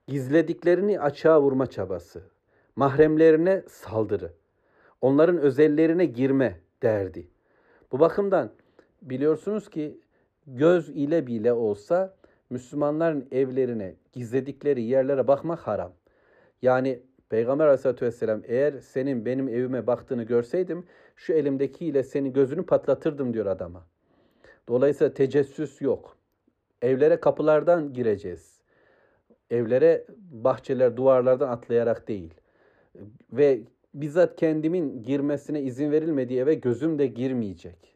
Gizlediklerini açığa vurma çabası. Mahremlerine saldırı. Onların özellerine girme derdi. Bu bakımdan biliyorsunuz ki göz ile bile olsa... Müslümanların evlerine gizledikleri yerlere bakmak haram. Yani Peygamber Aleyhisselatü vesselam eğer senin benim evime baktığını görseydim şu elimdeki ile senin gözünü patlatırdım diyor adama. Dolayısıyla tecessüs yok. Evlere kapılardan gireceğiz. Evlere bahçeler, duvarlardan atlayarak değil. Ve bizzat kendimin girmesine izin verilmediği eve gözüm de girmeyecek.